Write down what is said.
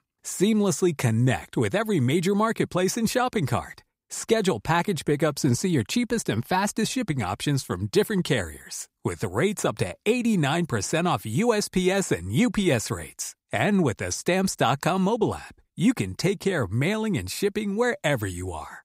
seamlessly connect with every major marketplace and shopping cart. Schedule package pickups and see your cheapest and fastest shipping options from different carriers with rates up to 89% off USPS and UPS rates. And with the stamps.com mobile app, you can take care of mailing and shipping wherever you are.